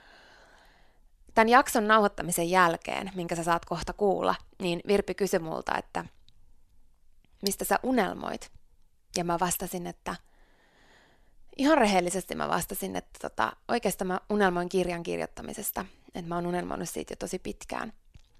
Tämän jakson nauhoittamisen jälkeen, minkä sä saat kohta kuulla, niin Virpi kysyi multa, että mistä sä unelmoit. Ja mä vastasin, että ihan rehellisesti mä vastasin, että tota, oikeastaan mä unelmoin kirjan kirjoittamisesta. Et mä oon unelmoinut siitä jo tosi pitkään.